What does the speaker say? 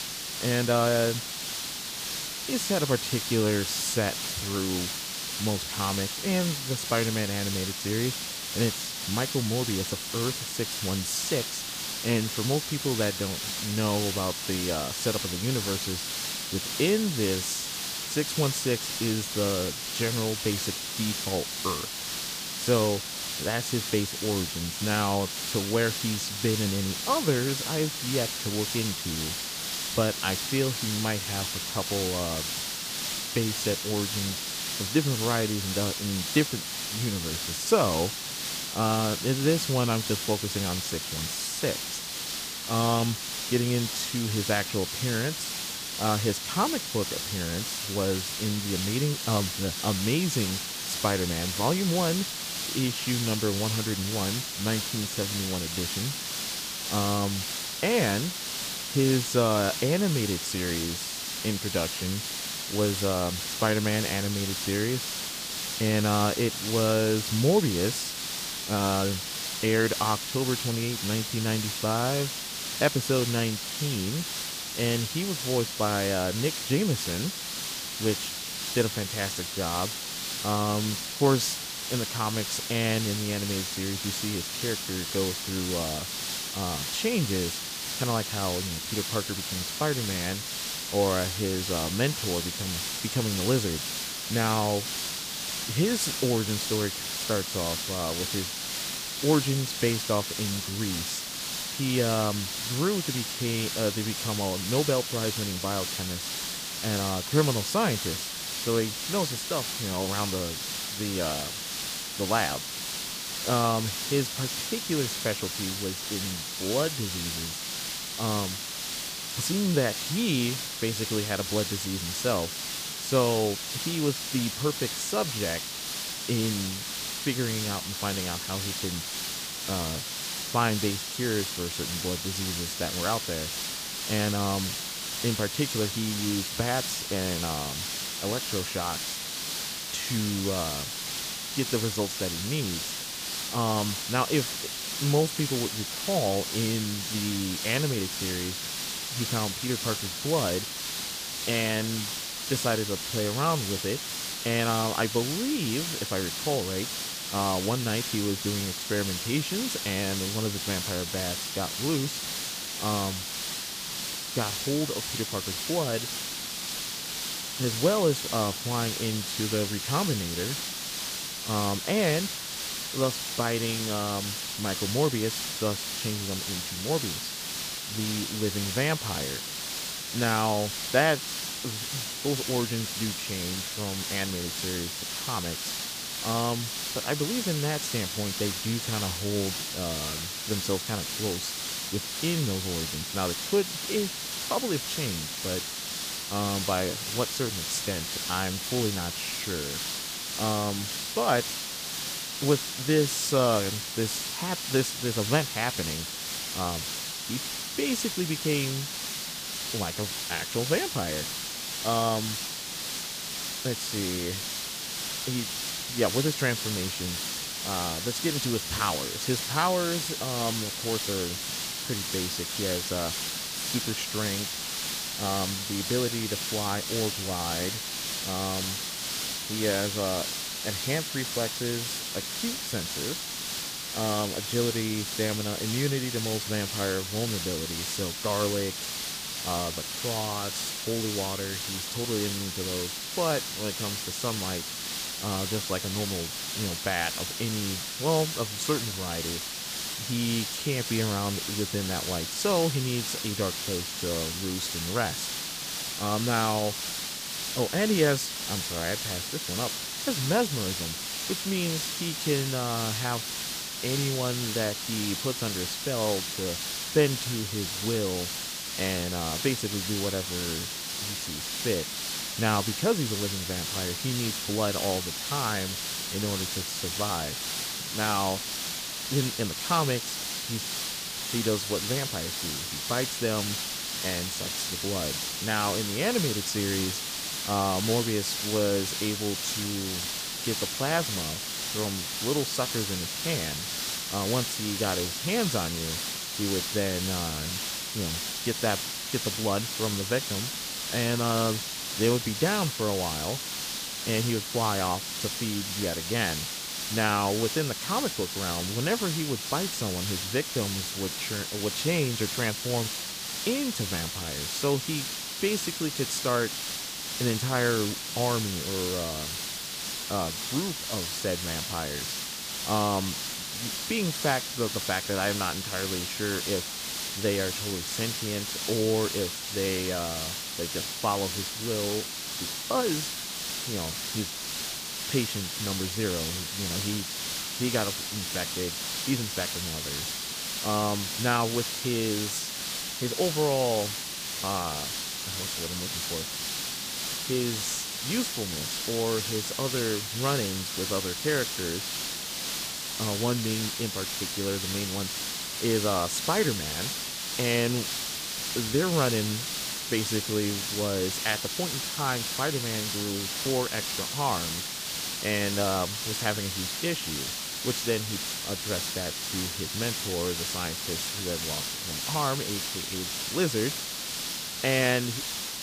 And uh, he's had a particular set through most comics and the Spider Man animated series. And it's Michael Morbius of Earth 616. And for most people that don't know about the uh, setup of the universes within this, 616 is the general basic default Earth. So that's his base origins. Now, to where he's been in any others, I've yet to look into, but I feel he might have a couple uh, base set origins of different varieties in, the, in different universes. So, uh, in this one I'm just focusing on 616. Um, getting into his actual appearance. Uh, his comic book appearance was in the amazing, um, amazing spider-man volume 1 issue number 101 1971 edition um, and his uh, animated series introduction was uh, spider-man animated series and uh, it was morbius uh, aired october 28 1995 episode 19 and he was voiced by uh, Nick Jameson, which did a fantastic job. Um, of course, in the comics and in the animated series, you see his character go through uh, uh, changes, kind of like how you know Peter Parker became Spider-Man, or his uh, mentor become becoming the Lizard. Now, his origin story starts off uh, with his origins based off in Greece. He, um, grew to be, uh, to become a Nobel prize winning biochemist and a criminal scientist. So he knows his stuff, you know, around the, the, uh, the lab. Um, his particular specialty was in blood diseases. Um, seeing that he basically had a blood disease himself. So he was the perfect subject in figuring out and finding out how he can, uh, find base cures for certain blood diseases that were out there and um, in particular he used bats and um, electroshocks to uh, get the results that he needs um, now if most people would recall in the animated series he found peter parker's blood and decided to play around with it and uh, i believe if i recall right uh one night he was doing experimentations and one of his vampire bats got loose um got hold of peter parker's blood as well as uh flying into the recombinator um and thus biting um michael morbius thus changing him into morbius the living vampire now that those origins do change from animated series to comics um but I believe, in that standpoint, they do kind of hold uh, themselves kind of close within those origins. Now they could, it probably have changed, but um, by what certain extent, I'm fully not sure. Um, but with this uh, this hap- this this event happening, um, he basically became like an actual vampire. Um, let's see, he yeah with his transformation uh let's get into his powers his powers um of course are pretty basic he has uh super strength um the ability to fly or glide um he has uh enhanced reflexes acute senses um, agility stamina immunity to most vampire vulnerabilities so garlic uh the cross holy water he's totally immune to those but when it comes to sunlight uh just like a normal you know bat of any well of a certain variety he can't be around within that light so he needs a dark place to roost and rest um now oh and he has I'm sorry I passed this one up he has mesmerism which means he can uh have anyone that he puts under a spell to bend to his will and uh basically do whatever he sees fit now because he's a living vampire, he needs blood all the time in order to survive. Now in, in the comics, he's he does what vampires do. He bites them and sucks the blood. Now in the animated series, uh, Morbius was able to get the plasma from little suckers in his hand. Uh, once he got his hands on you, he would then uh, you know, get that get the blood from the victim and uh they would be down for a while and he would fly off to feed yet again now within the comic book realm whenever he would bite someone his victims would, ch- would change or transform into vampires so he basically could start an entire army or uh, a group of said vampires um, b- being fact the-, the fact that i'm not entirely sure if they are totally sentient or if they uh they just follow his will because you know he's patient number 0 you know he he got infected he's infecting others um now with his his overall uh what's the word I'm looking for his usefulness or his other run-ins with other characters uh one being in particular the main one is a uh, Spider Man, and their running basically was at the point in time Spider Man grew four extra arms, and um, was having a huge issue. Which then he addressed that to his mentor, the scientist who had lost one arm, aka Lizard, and